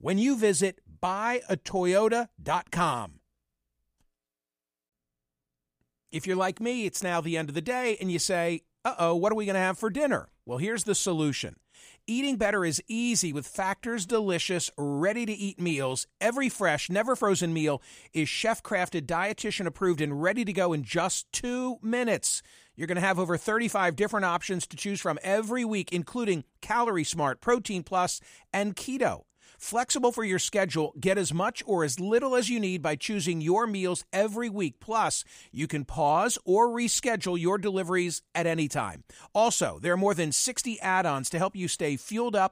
when you visit buyatoyota.com. If you're like me, it's now the end of the day and you say, uh oh, what are we going to have for dinner? Well, here's the solution. Eating better is easy with factors, delicious, ready to eat meals. Every fresh, never frozen meal is chef crafted, dietitian approved, and ready to go in just two minutes. You're going to have over 35 different options to choose from every week, including Calorie Smart, Protein Plus, and Keto. Flexible for your schedule, get as much or as little as you need by choosing your meals every week. Plus, you can pause or reschedule your deliveries at any time. Also, there are more than 60 add ons to help you stay fueled